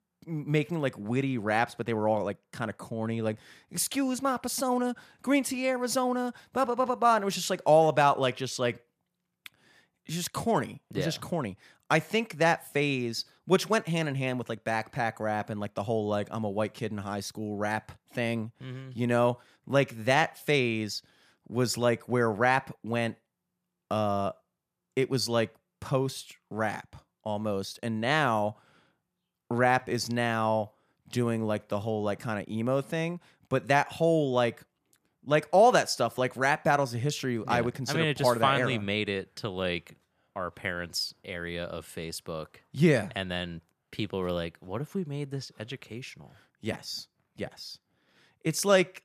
making like witty raps, but they were all like kind of corny, like, excuse my persona, Green Tea, Arizona, blah, blah, blah, blah, and it was just like all about like, just like, it's just corny. It's yeah. Just corny. I think that phase, which went hand in hand with like backpack rap and like the whole like, I'm a white kid in high school rap thing, mm-hmm. you know? Like that phase was like where rap went uh it was like post-rap almost. And now rap is now doing like the whole like kind of emo thing, but that whole like like all that stuff, like rap battles of history, yeah. I would consider. I mean, it part just finally era. made it to like our parents' area of Facebook. Yeah, and then people were like, "What if we made this educational?" Yes, yes. It's like